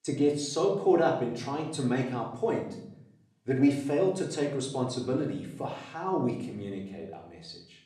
Get so caught up in trying to make our point that we fail to take responsibility for how we communicate our message.